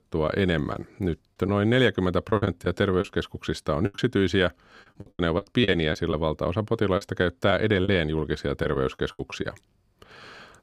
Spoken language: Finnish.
enemmän. Nyt noin 40 prosenttia terveyskeskuksista on yksityisiä, mutta ne ovat pieniä, sillä valtaosa potilaista käyttää edelleen julkisia terveyskeskuksia.